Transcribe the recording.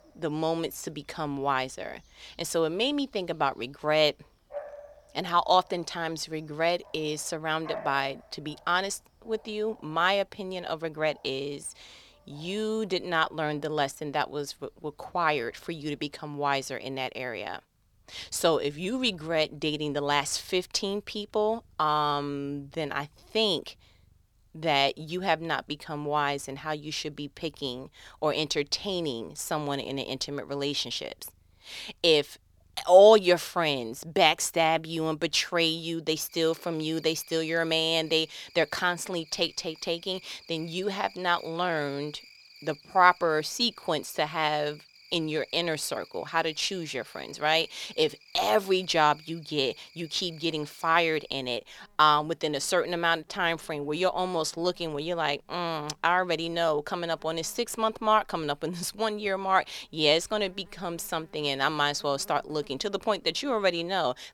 the moments to become wiser. And so it made me think about regret and how oftentimes regret is surrounded by, to be honest with you, my opinion of regret is you did not learn the lesson that was re- required for you to become wiser in that area so if you regret dating the last 15 people um, then i think that you have not become wise in how you should be picking or entertaining someone in an intimate relationships if all your friends backstab you and betray you they steal from you they steal your man they they're constantly take take taking then you have not learned the proper sequence to have in your inner circle, how to choose your friends, right? If every job you get, you keep getting fired in it um, within a certain amount of time frame where you're almost looking, where you're like, mm, I already know coming up on this six-month mark, coming up on this one year mark, yeah, it's gonna become something, and I might as well start looking to the point that you already know.